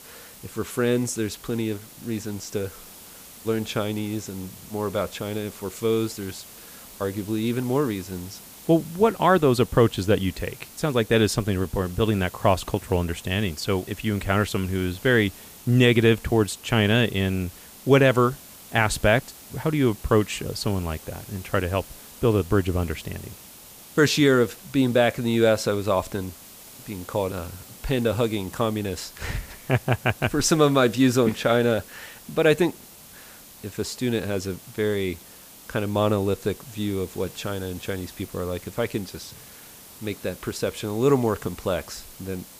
If we're friends, there's plenty of reasons to learn Chinese and more about China. If we're foes, there's arguably even more reasons. Well, what are those approaches that you take? It sounds like that is something important building that cross-cultural understanding. So, if you encounter someone who is very negative towards China in whatever aspect, how do you approach someone like that and try to help build a bridge of understanding? First year of being back in the US, I was often being called a panda-hugging communist for some of my views on China. But I think if a student has a very kind of monolithic view of what china and chinese people are like if i can just make that perception a little more complex then